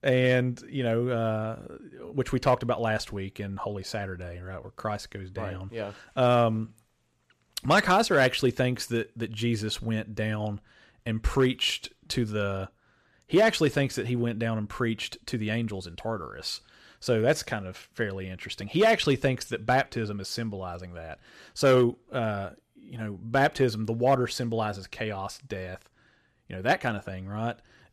and you know uh, which we talked about last week in holy saturday right where christ goes down right. yeah um, mike heiser actually thinks that, that jesus went down and preached to the he actually thinks that he went down and preached to the angels in tartarus so that's kind of fairly interesting. He actually thinks that baptism is symbolizing that. So, uh, you know, baptism—the water symbolizes chaos, death, you know, that kind of thing, right?